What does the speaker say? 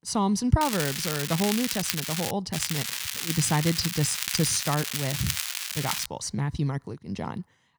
Psalms and Proverbs or the whole New Testament, the whole Old Testament, but we decided to just dis- to start with the Gospels—Matthew, Mark, Luke, and